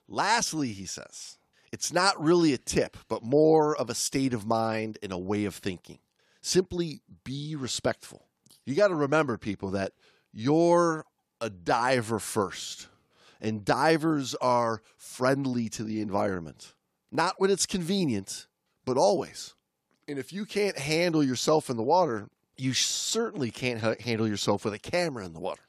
Lastly, he says, it's not really a tip, but more of a state of mind and a way of thinking. Simply be respectful. You got to remember, people, that you're a diver first, and divers are friendly to the environment. Not when it's convenient, but always and if you can't handle yourself in the water you certainly can't handle yourself with a camera in the water.